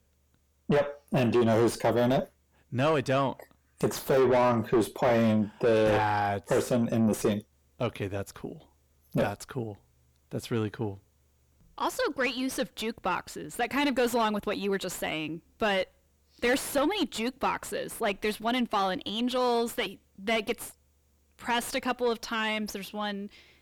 yep and do you know who's covering it no i don't it's Fei wong who's playing the that's... person in the scene okay that's cool yep. that's cool that's really cool also great use of jukeboxes that kind of goes along with what you were just saying but there's so many jukeboxes like there's one in fallen angels that, that gets pressed a couple of times there's one